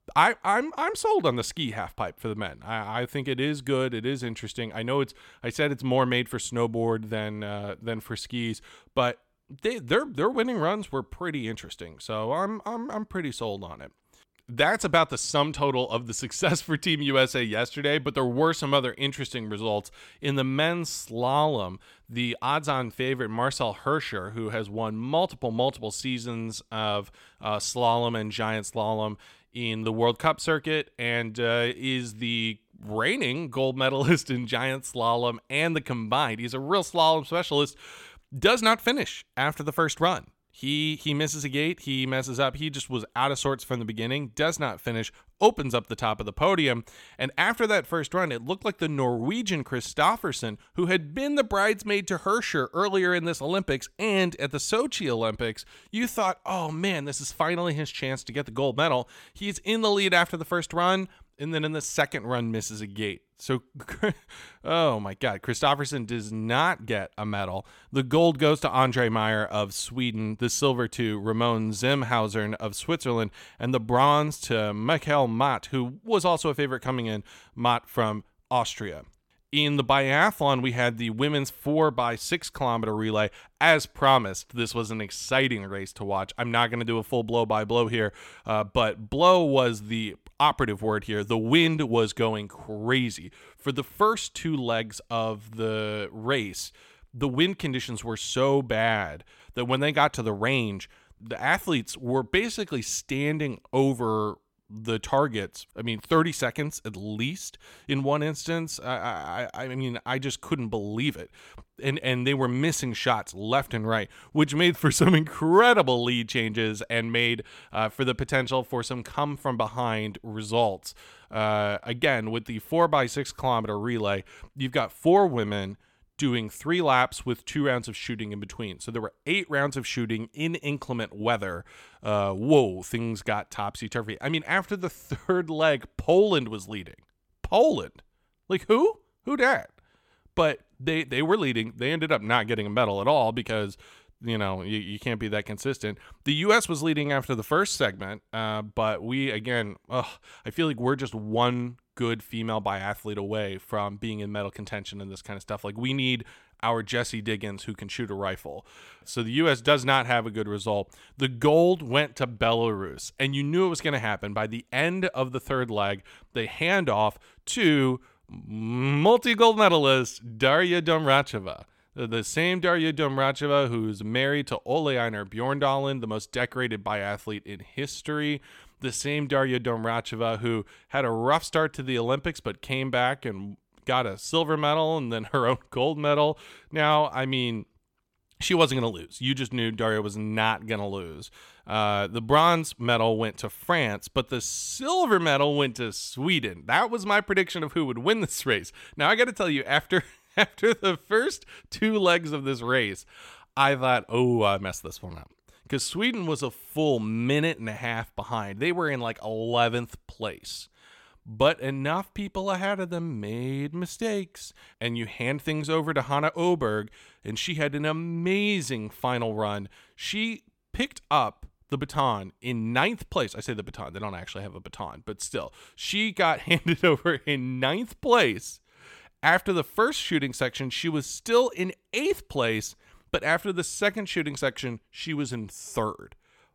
I, I'm i sold on the ski halfpipe for the men. I, I think it is good. It is interesting. I know it's, I said it's more made for snowboard than, uh, than for skis, but they, their their winning runs were pretty interesting, so I'm, I'm I'm pretty sold on it. That's about the sum total of the success for Team USA yesterday, but there were some other interesting results in the men's slalom. The odds-on favorite Marcel Hirscher, who has won multiple multiple seasons of uh, slalom and giant slalom in the World Cup circuit, and uh, is the reigning gold medalist in giant slalom and the combined. He's a real slalom specialist. Does not finish after the first run. He he misses a gate, he messes up, he just was out of sorts from the beginning. Does not finish, opens up the top of the podium. And after that first run, it looked like the Norwegian Kristofferson, who had been the bridesmaid to Hersher earlier in this Olympics and at the Sochi Olympics, you thought, oh man, this is finally his chance to get the gold medal. He's in the lead after the first run. And then in the second run, misses a gate. So, oh my God, Kristofferson does not get a medal. The gold goes to Andre Meyer of Sweden, the silver to Ramon Zimhausen of Switzerland, and the bronze to Michael Mott, who was also a favorite coming in. Mott from Austria. In the biathlon, we had the women's 4x6 kilometer relay. As promised, this was an exciting race to watch. I'm not going to do a full blow by blow here, uh, but blow was the. Operative word here, the wind was going crazy. For the first two legs of the race, the wind conditions were so bad that when they got to the range, the athletes were basically standing over. The targets. I mean, thirty seconds at least in one instance. I, I. I mean, I just couldn't believe it, and and they were missing shots left and right, which made for some incredible lead changes and made uh, for the potential for some come from behind results. Uh, again, with the four by six kilometer relay, you've got four women doing three laps with two rounds of shooting in between so there were eight rounds of shooting in inclement weather uh, whoa things got topsy turvy i mean after the third leg poland was leading poland like who who dat but they they were leading they ended up not getting a medal at all because you know you, you can't be that consistent the us was leading after the first segment uh, but we again ugh, i feel like we're just one good female biathlete away from being in medal contention and this kind of stuff. Like, we need our Jesse Diggins who can shoot a rifle. So the U.S. does not have a good result. The gold went to Belarus, and you knew it was going to happen. By the end of the third leg, they hand off to multi-gold medalist Darya Domracheva. The same Darya Domracheva who's married to Oleiner Einar Björndalen, the most decorated biathlete in history. The same Daria Domracheva, who had a rough start to the Olympics, but came back and got a silver medal, and then her own gold medal. Now, I mean, she wasn't gonna lose. You just knew Daria was not gonna lose. Uh, the bronze medal went to France, but the silver medal went to Sweden. That was my prediction of who would win this race. Now, I got to tell you, after after the first two legs of this race, I thought, oh, I messed this one up. Because Sweden was a full minute and a half behind, they were in like eleventh place. But enough people ahead of them made mistakes, and you hand things over to Hanna Oberg, and she had an amazing final run. She picked up the baton in ninth place. I say the baton; they don't actually have a baton, but still, she got handed over in ninth place after the first shooting section. She was still in eighth place. But after the second shooting section, she was in third.